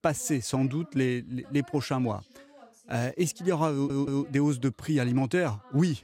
passer sans doute les, les prochains mois euh, Est-ce qu'il y aura des hausses de prix alimentaires Oui, euh,